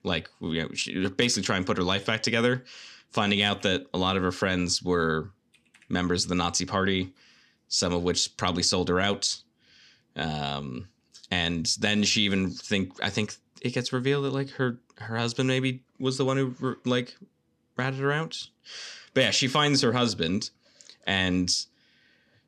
like you know, she Basically try and put her life back together Finding out that a lot of her friends Were members of the Nazi party Some of which probably sold her out um, and then she even think, I think it gets revealed that like her, her husband maybe was the one who re- like ratted around, but yeah, she finds her husband and,